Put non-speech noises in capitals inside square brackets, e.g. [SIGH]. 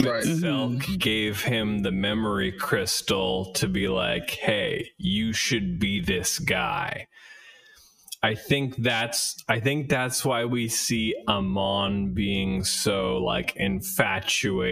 right. Selk [LAUGHS] gave him the memory crystal to be like, "Hey, you should be this guy." I think that's I think that's why we see Amon being so like